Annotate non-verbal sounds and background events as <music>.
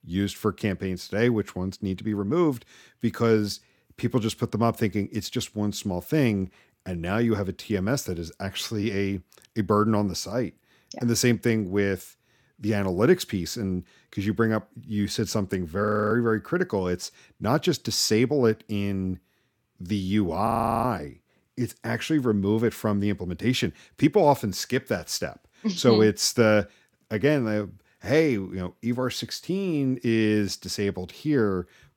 used for campaigns today, which ones need to be removed because people just put them up thinking it's just one small thing. And now you have a TMS that is actually a, a burden on the site. Yeah. And the same thing with the analytics piece. And because you bring up, you said something very, very critical it's not just disable it in the UI. It's actually remove it from the implementation. People often skip that step. So <laughs> it's the, again, the, hey, you know, EVAR16 is disabled here,